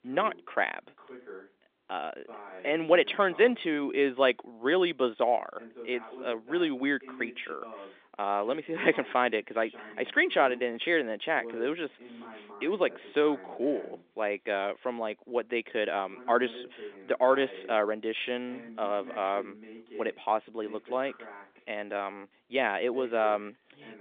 not crab. Uh, and what it turns into is, like, really bizarre. It's a really weird creature. Uh, let me see if I can find it. Because I... I screenshotted it and shared it in the chat. Because it was just... It was, like, so cool. Like, uh, from, like, what they could... Um, artists... The artists' uh, rendition of um, what it possibly looked like. And, um, yeah. It was... Um,